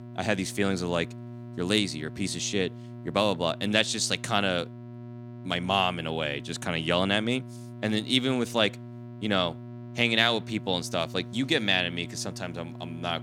i had these feelings of like you're lazy you're a piece of shit you're blah blah blah and that's just like kind of my mom in a way just kind of yelling at me and then even with like you know hanging out with people and stuff like you get mad at me cuz sometimes i'm i'm not